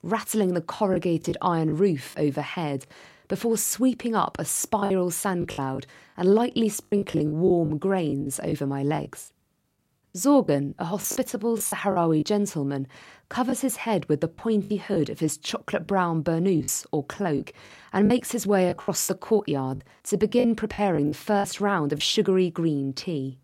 rattling the corrugated iron roof overhead. Before sweeping up a spiral sand cloud and lightly sprinkling warm grains over my legs. Zorgan, a hospitable Sahrawi gentleman, covers his head with the pointy hood of his chocolate brown burnous or cloak and makes his way across the courtyard to begin preparing the first round of sugary green tea.